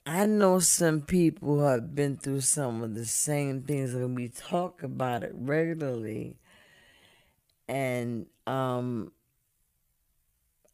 I know some people who have been through some of the same things, and we talk about it regularly. And um